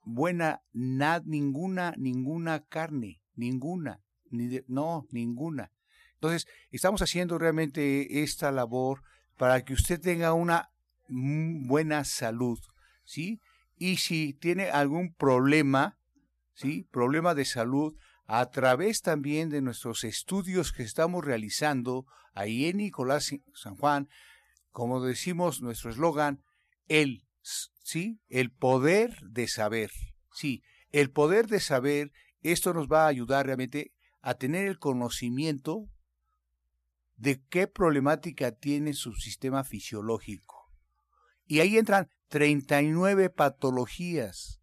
buena na, ninguna, ninguna carne, ninguna, ni de, no, ninguna. Entonces estamos haciendo realmente esta labor para que usted tenga una m- buena salud sí y si tiene algún problema sí problema de salud a través también de nuestros estudios que estamos realizando ahí en nicolás san juan como decimos nuestro eslogan el sí el poder de saber sí el poder de saber esto nos va a ayudar realmente a tener el conocimiento de qué problemática tiene su sistema fisiológico. Y ahí entran 39 patologías